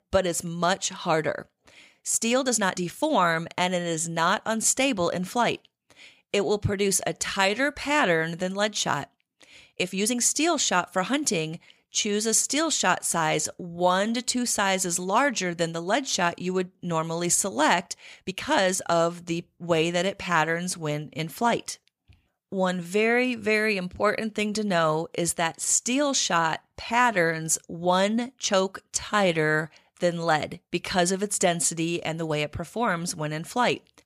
but is much harder. Steel does not deform and it is not unstable in flight. It will produce a tighter pattern than lead shot. If using steel shot for hunting, choose a steel shot size one to two sizes larger than the lead shot you would normally select because of the way that it patterns when in flight. One very, very important thing to know is that steel shot patterns one choke tighter than lead because of its density and the way it performs when in flight.